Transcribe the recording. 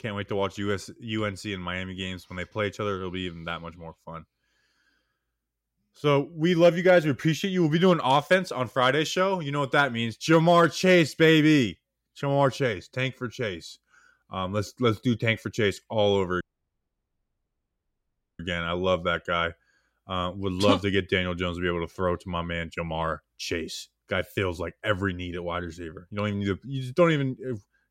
wait to watch US, UNC and Miami games when they play each other. It'll be even that much more fun. So we love you guys. We appreciate you. We'll be doing offense on Friday show. You know what that means. Jamar Chase, baby. Jamar Chase. Tank for Chase. Um, let's let's do tank for chase all over again. I love that guy. Uh, would love to get Daniel Jones to be able to throw to my man Jamar Chase. Guy feels like every need at wide receiver. You don't even need to, you just don't even